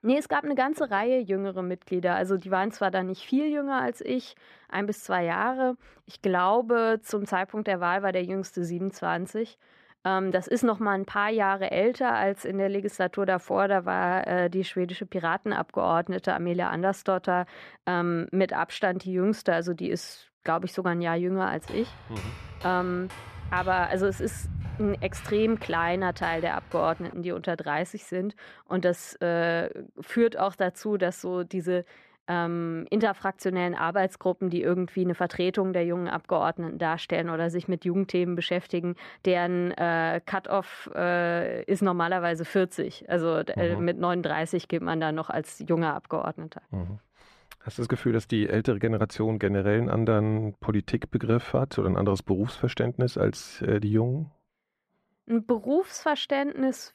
Nee, es gab eine ganze Reihe jüngere Mitglieder. Also die waren zwar da nicht viel jünger als ich, ein bis zwei Jahre. Ich glaube, zum Zeitpunkt der Wahl war der Jüngste 27. Ähm, das ist noch mal ein paar jahre älter als in der legislatur davor da war äh, die schwedische piratenabgeordnete amelia andersdotter ähm, mit abstand die jüngste also die ist glaube ich sogar ein jahr jünger als ich mhm. ähm, aber also es ist ein extrem kleiner teil der abgeordneten die unter 30 sind und das äh, führt auch dazu dass so diese ähm, interfraktionellen Arbeitsgruppen, die irgendwie eine Vertretung der jungen Abgeordneten darstellen oder sich mit Jugendthemen beschäftigen, deren äh, Cut-off äh, ist normalerweise 40. Also äh, mhm. mit 39 geht man dann noch als junger Abgeordneter. Mhm. Hast du das Gefühl, dass die ältere Generation generell einen anderen Politikbegriff hat oder ein anderes Berufsverständnis als äh, die Jungen? Ein Berufsverständnis